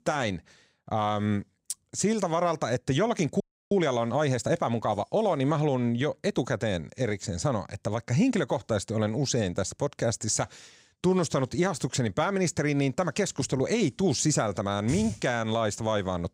äm, siltä varalta, että jollakin kuulijalla on aiheesta epämukava olo, niin mä haluan jo etukäteen erikseen sanoa, että vaikka henkilökohtaisesti olen usein tässä podcastissa tunnustanut ihastukseni pääministeriin, niin tämä keskustelu ei tuu sisältämään minkäänlaista